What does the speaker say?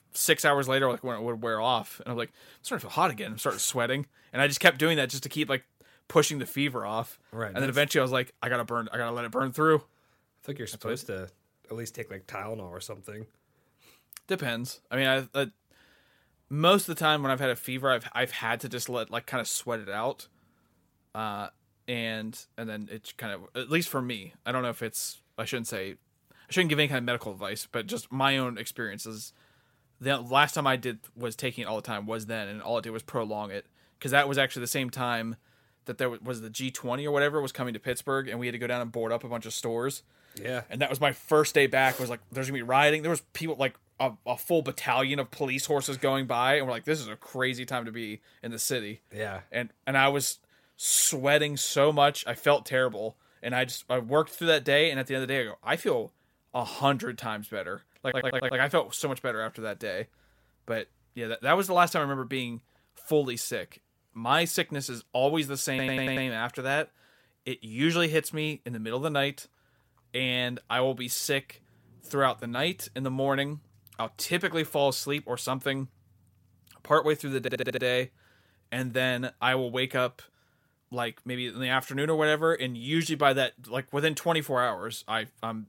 six hours later like when it would wear off and I'm like I'm starting to feel hot again I'm starting to sweating and I just kept doing that just to keep like pushing the fever off. Right. And then eventually I was like I gotta burn I gotta let it burn through. I think you're supposed put- to at least take like Tylenol or something. Depends. I mean, I, I, most of the time when I've had a fever, I've, I've had to just let like kind of sweat it out. Uh, and, and then it's kind of, at least for me, I don't know if it's, I shouldn't say I shouldn't give any kind of medical advice, but just my own experiences. The last time I did was taking it all the time was then, and all it did was prolong it. Cause that was actually the same time that there was, was the G20 or whatever was coming to Pittsburgh and we had to go down and board up a bunch of stores yeah. And that was my first day back. It was like there's gonna be riding. There was people like a, a full battalion of police horses going by and we're like, this is a crazy time to be in the city. Yeah. And and I was sweating so much, I felt terrible. And I just I worked through that day and at the end of the day I go, I feel a hundred times better. Like I felt so much better after that day. But yeah, that, that was the last time I remember being fully sick. My sickness is always the same after that. It usually hits me in the middle of the night and i will be sick throughout the night in the morning i'll typically fall asleep or something partway through the day and then i will wake up like maybe in the afternoon or whatever and usually by that like within 24 hours I, i'm